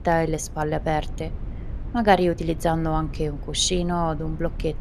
e le spalle aperte, magari utilizzando anche un cuscino o un